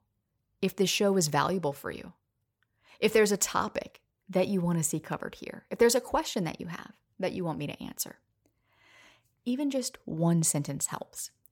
if the show is valuable for you if there's a topic that you want to see covered here if there's a question that you have that you want me to answer even just one sentence helps